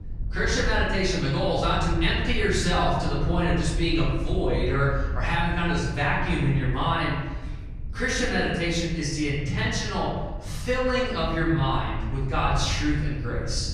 Christian meditation, the goal is not to empty yourself to the point of just being a void or, or having kind of this vacuum in your mind. Christian meditation is the intentional filling of your mind with God's truth and grace.